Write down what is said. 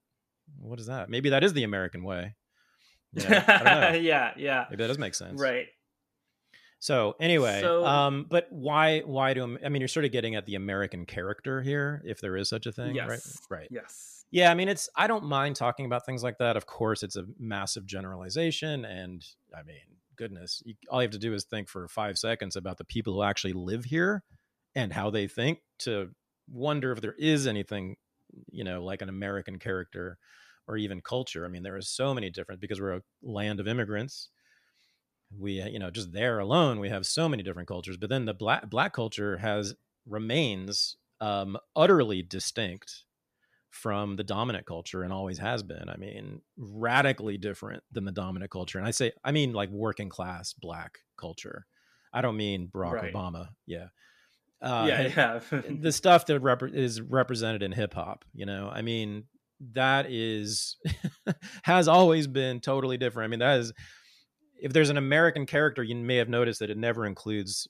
what is that? Maybe that is the American way. Yeah. I don't know. Yeah, yeah. Maybe that does make sense. Right. So anyway, so, um, but why, why do, I mean, you're sort of getting at the American character here, if there is such a thing, yes, right, right. Yes. Yeah. I mean, it's, I don't mind talking about things like that. Of course, it's a massive generalization and I mean, goodness, you, all you have to do is think for five seconds about the people who actually live here and how they think to wonder if there is anything, you know, like an American character or even culture. I mean, there is so many different because we're a land of immigrants we you know just there alone we have so many different cultures but then the black black culture has remains um utterly distinct from the dominant culture and always has been i mean radically different than the dominant culture and i say i mean like working class black culture i don't mean barack right. obama yeah uh yeah, yeah. the stuff that rep- is represented in hip-hop you know i mean that is has always been totally different i mean that is if there's an american character you may have noticed that it never includes